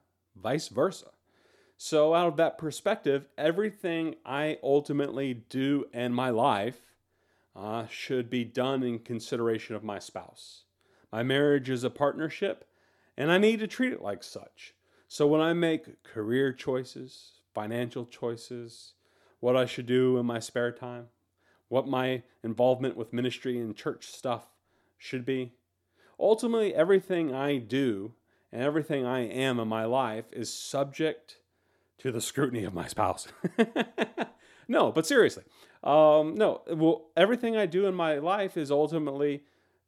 vice versa. So, out of that perspective, everything I ultimately do in my life uh, should be done in consideration of my spouse. My marriage is a partnership, and I need to treat it like such. So, when I make career choices, financial choices, what I should do in my spare time, what my involvement with ministry and church stuff should be. Ultimately, everything I do and everything I am in my life is subject to the scrutiny of my spouse. no, but seriously. Um, no, well, everything I do in my life is ultimately